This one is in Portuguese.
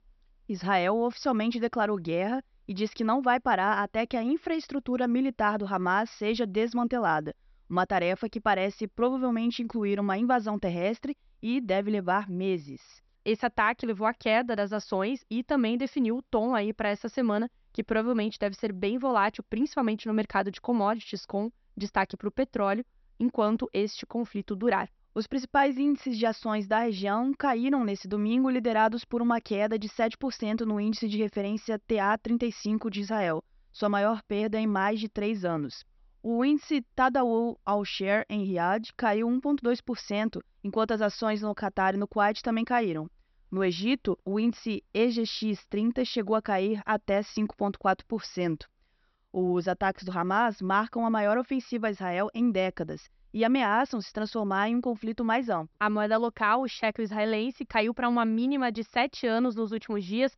Israel oficialmente declarou guerra e diz que não vai parar até que a infraestrutura militar do Hamas seja desmantelada. Uma tarefa que parece provavelmente incluir uma invasão terrestre e deve levar meses. Esse ataque levou à queda das ações e também definiu o tom aí para essa semana, que provavelmente deve ser bem volátil, principalmente no mercado de commodities, com destaque para o petróleo, enquanto este conflito durar. Os principais índices de ações da região caíram nesse domingo, liderados por uma queda de 7% no índice de referência TA-35 de Israel, sua maior perda em mais de três anos. O índice Tadawul Al-Share, em Riad, caiu 1,2%, enquanto as ações no Qatar e no Kuwait também caíram. No Egito, o índice EGX-30 chegou a cair até 5,4%. Os ataques do Hamas marcam a maior ofensiva a Israel em décadas. E ameaçam se transformar em um conflito mais amplo. A moeda local, o cheque israelense, caiu para uma mínima de sete anos nos últimos dias.